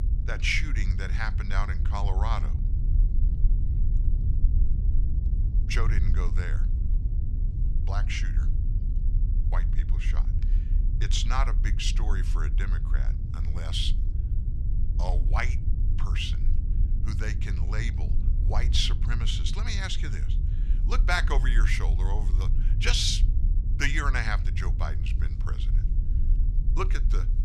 That shooting that happened out in Colorado. Joe didn't go there. Black shooter, white people shot. It's not a big story for a democrat unless a white person who they can label white supremacist. Let me ask you this. Look back over your shoulder over the just the year and a half that Joe Biden's been president. Look at the